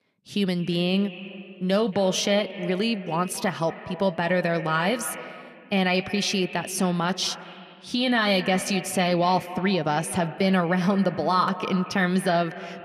human being, no bullshit, really wants to help people better their lives. And I appreciate that so much. He and I, I guess you'd say, well, all three of us have been around the block in terms of